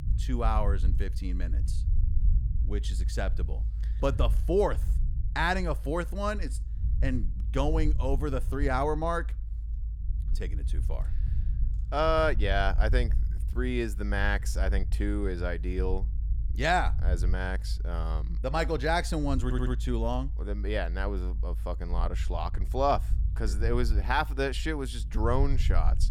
two hours and 15 minutes which is acceptable but the fourth adding a fourth one it's and going over the three-hour mark, I'm taking it too far. Uh, yeah, I think three is the max. I think two is ideal. Yeah, as a max. Um, the Michael Jackson ones were too long. Well, then, yeah, and that was a, a fucking lot of schlock and fluff because it was half of that shit was just drone shots.